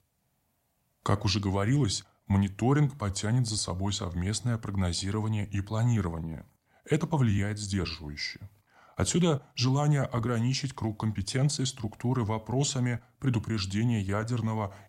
Как уже говорилось, мониторинг потянет за собой совместное прогнозирование и планирование. Это повлияет сдерживающе. Отсюда желание ограничить круг компетенции структуры вопросами предупреждения ядерного